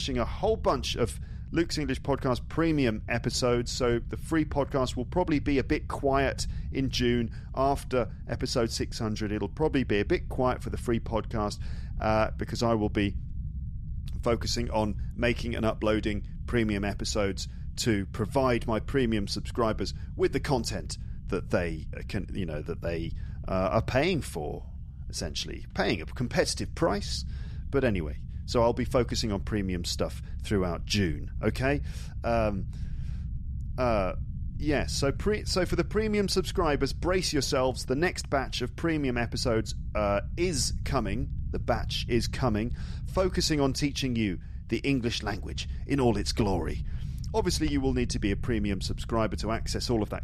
a whole bunch of luke's english podcast premium episodes so the free podcast will probably be a bit quiet in june after episode 600 it'll probably be a bit quiet for the free podcast uh, because i will be focusing on making and uploading premium episodes to provide my premium subscribers with the content that they can you know that they uh, are paying for Essentially, paying a competitive price, but anyway. So I'll be focusing on premium stuff throughout June. Okay. Um, uh, yes. Yeah, so, pre so for the premium subscribers, brace yourselves. The next batch of premium episodes uh, is coming. The batch is coming. Focusing on teaching you the English language in all its glory. Obviously, you will need to be a premium subscriber to access all of